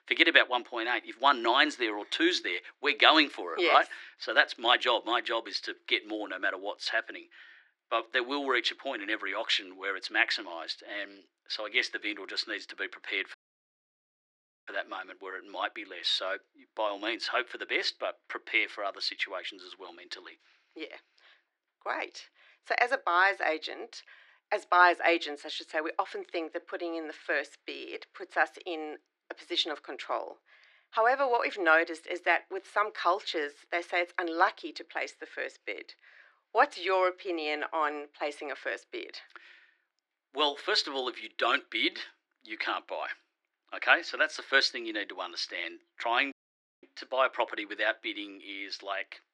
Forget about one point eight. If one nine's there or two's there, we're going for it. Yes. right? So that's my job. My job is to get more no matter what's happening. but there will reach a point in every auction where it's maximized. And so I guess the vendor just needs to be prepared for that moment where it might be less. So by all means, hope for the best, but prepare for other situations as well mentally. Yeah. Great. So, as a buyer's agent, as buyer's agents, I should say, we often think that putting in the first bid puts us in a position of control. However, what we've noticed is that with some cultures, they say it's unlucky to place the first bid. What's your opinion on placing a first bid? Well, first of all, if you don't bid, you can't buy. Okay, so that's the first thing you need to understand. Trying to buy a property without bidding is like,